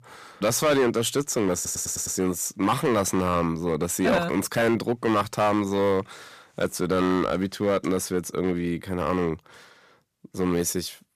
Das war die Unterstützung, dass sie uns machen lassen haben, so dass sie ja. auch uns keinen Druck gemacht haben, so als wir dann Abitur hatten, dass wir jetzt irgendwie keine Ahnung so mäßig